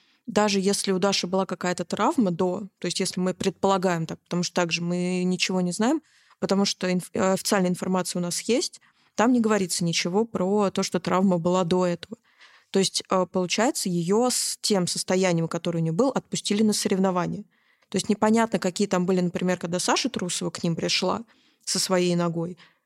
даже если у Даши была какая-то травма до, то есть если мы предполагаем так, потому что также мы ничего не знаем, потому что инф- официальная информация у нас есть, там не говорится ничего про то, что травма была до этого. То есть получается, ее с тем состоянием, который у нее был, отпустили на соревнования. То есть непонятно, какие там были, например, когда Саша Трусова к ним пришла со своей ногой,